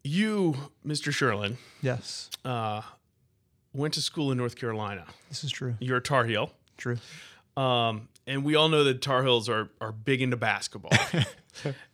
You, Mr. Sherlin, Yes. Uh, went to school in North Carolina. This is true. You're a Tar Heel. True. Um, and we all know that tar hills are are big into basketball